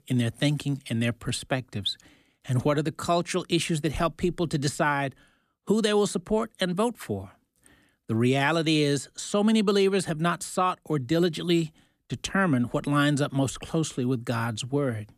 in their thinking and their perspectives? And what are the cultural issues that help people to decide who they will support and vote for? The reality is, so many believers have not sought or diligently determined what lines up most closely with God's Word.